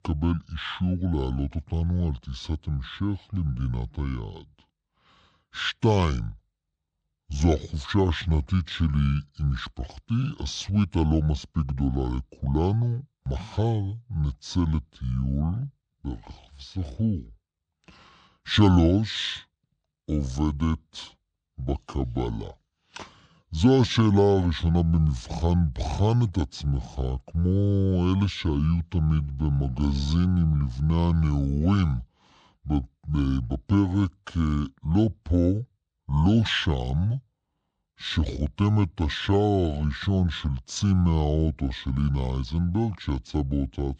אישור להעלות אותנו על טיסת המשך למדינת היעד. שתיים, זו החופשה השנתית שלי עם משפחתי, הסוויטה לא מספיק גדולה לכולנו, מחר נצא לטיול ברחב סחור. שלוש, עובדת בקבלה. זו השאלה הראשונה במבחן בחן את עצמך, כמו אלה שהיו תמיד במגזינים לבני הנעורים, בפרק לא פה, לא שם, שחותם את השער הראשון של צי מהאוטו של לינה אייזנברג, שיצא בהוצאת